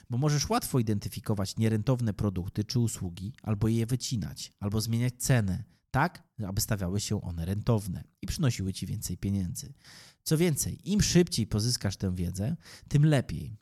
bo możesz łatwo identyfikować nierentowne produkty czy usługi, albo je wycinać, albo zmieniać cenę tak, aby stawiały się one rentowne i przynosiły Ci więcej pieniędzy. Co więcej, im szybciej pozyskasz tę wiedzę, tym lepiej.